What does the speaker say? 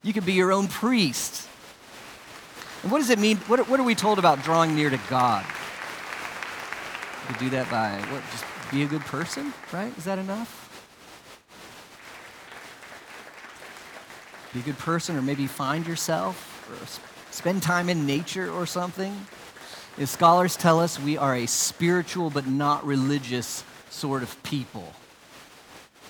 You can be your own priest. And what does it mean? What are, what are we told about drawing near to God? We could do that by what? Just be a good person, right? Is that enough? Be a good person or maybe find yourself or spend time in nature or something. If you know, scholars tell us we are a spiritual but not religious sort of people,